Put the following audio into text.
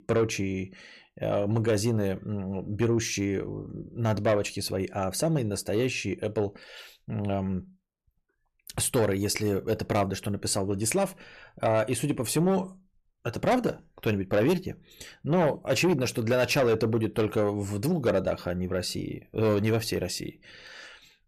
прочие а, магазины, берущие надбавочки свои, а в самые настоящие Apple а, Сторы, если это правда, что написал Владислав. И, судя по всему, это правда? Кто-нибудь проверьте. Но очевидно, что для начала это будет только в двух городах, а не в России. О, не во всей России.